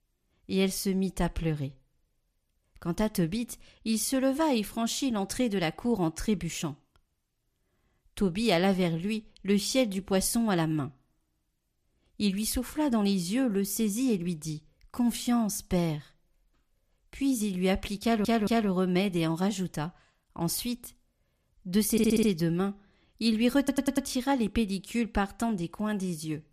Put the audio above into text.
Et elle se mit à pleurer. Quant à Tobit, il se leva et franchit l'entrée de la cour en trébuchant. Toby alla vers lui. Le ciel du poisson à la main. Il lui souffla dans les yeux, le saisit et lui dit Confiance, père. Puis il lui appliqua le remède et en rajouta Ensuite, de ses deux mains, il lui retira les pellicules partant des coins des yeux.